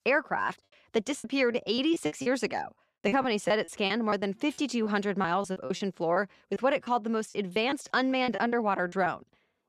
aircraft that disappeared 86 years ago. The company said it scanned more than 5,200 miles of ocean floor with what it called the most advanced unmanned underwater drone.